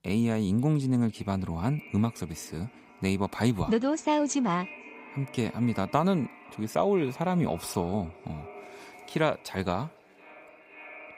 AI 인공지능을 기반으로 한 음악 서비스 네이버 바이브와 너도 싸우지 마 함께 합니다. 나는 저기 싸울 사람이 없어. 어. 키라잘 가.